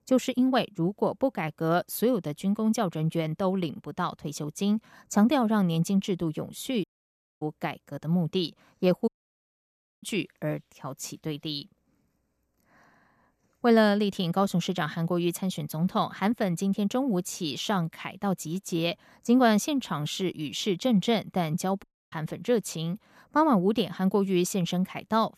就是因为如果不改革，所有的军工教人员都领不到退休金。强调让年金制度永续府改革的目的，也呼举而挑起对立。为了力挺高雄市长韩国瑜参选总统，韩粉今天中午起上凯道集结。尽管现场是雨势阵阵，但浇不韩粉热情。傍晚五点，韩国瑜现身凯道